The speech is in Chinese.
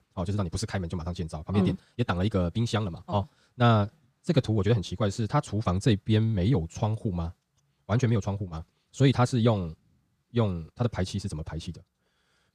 ，哦，就是让你不是开门就马上见灶。旁边点也挡了一个冰箱了嘛，嗯、哦,哦，那这个图我觉得很奇怪，是他厨房这边没有窗户吗？完全没有窗户吗？所以它是用，用它的排气是怎么排气的